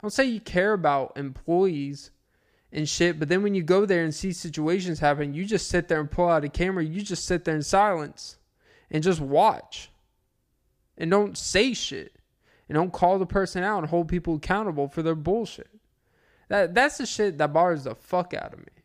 don't say you care about employees. And shit, but then when you go there and see situations happen, you just sit there and pull out a camera, you just sit there in silence and just watch. And don't say shit. And don't call the person out and hold people accountable for their bullshit. That that's the shit that bars the fuck out of me.